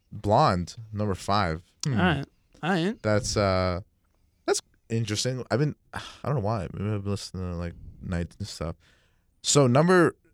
Blonde number five. Hmm. All right, all right. That's uh, that's interesting. I've been. I don't know why. Maybe I've been listening to like nights and stuff. So number